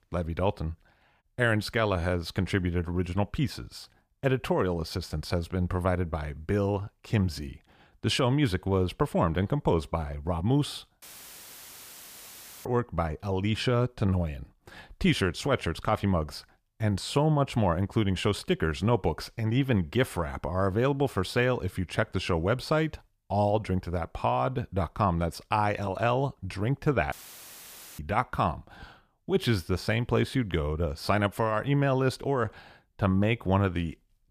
Levy Dalton aaron skella has contributed original pieces editorial assistance has been provided by bill kimsey the show music was performed and composed by rob moose artwork by alicia tenoyan t-shirts sweatshirts coffee mugs and so much more including show stickers notebooks and even gift wrap are available for sale if you check the show website alldrinktothatpod.com that's ill drink to that pod.com which is the same place you'd go to sign up for our email list or to make one of the